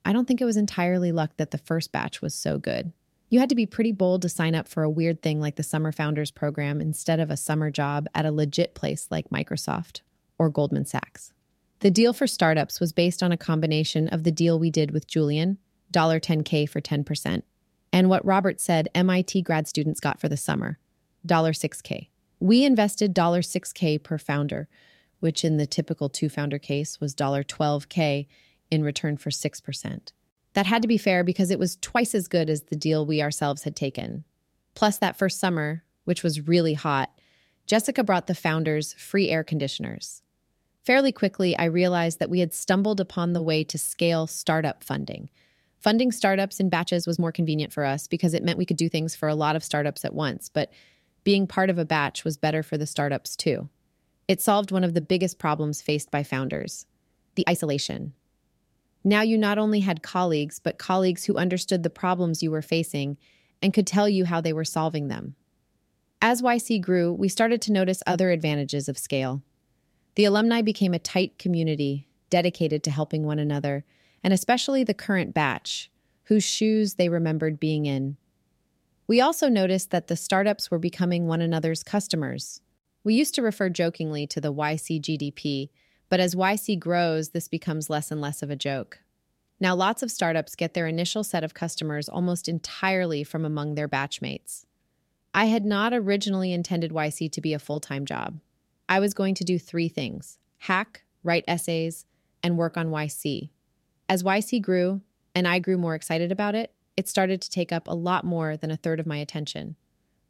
I don't think it was entirely luck that the first batch was so good. You had to be pretty bold to sign up for a weird thing like the Summer Founders Program instead of a summer job at a legit place like Microsoft or Goldman Sachs. The deal for startups was based on a combination of the deal we did with Julian 10 k for 10%, and what Robert said MIT grad students got for the summer 6 k We invested 6 k per founder, which in the typical two founder case was 12 k in return for 6%. That had to be fair because it was twice as good as the deal we ourselves had taken. Plus, that first summer, which was really hot, Jessica brought the founders free air conditioners. Fairly quickly, I realized that we had stumbled upon the way to scale startup funding. Funding startups in batches was more convenient for us because it meant we could do things for a lot of startups at once, but being part of a batch was better for the startups too. It solved one of the biggest problems faced by founders. The isolation. Now you not only had colleagues, but colleagues who understood the problems you were facing and could tell you how they were solving them. As YC grew, we started to notice other advantages of scale. The alumni became a tight community dedicated to helping one another, and especially the current batch whose shoes they remembered being in. We also noticed that the startups were becoming one another's customers. We used to refer jokingly to the YC GDP. But as YC grows this becomes less and less of a joke. Now lots of startups get their initial set of customers almost entirely from among their batchmates. I had not originally intended YC to be a full-time job. I was going to do three things: hack, write essays, and work on YC. As YC grew and I grew more excited about it, it started to take up a lot more than a third of my attention.